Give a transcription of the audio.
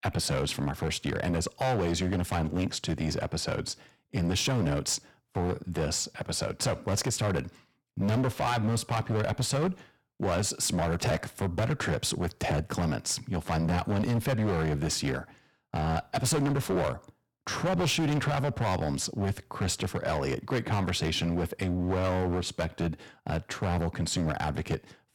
episodes from our first year. And as always, you're going to find links to these episodes in the show notes for this episode. So, let's get started. Number five most popular episode was Smarter Tech for Better Trips with Ted Clements. You'll find that one in February of this year. Uh, episode number four. Troubleshooting Travel Problems with Christopher Elliott. Great conversation with a well respected uh, travel consumer advocate